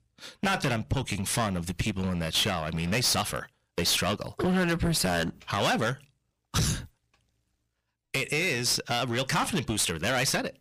not that i'm poking fun of the people in that show i mean they suffer they struggle 100% however it is a real confident booster there i said it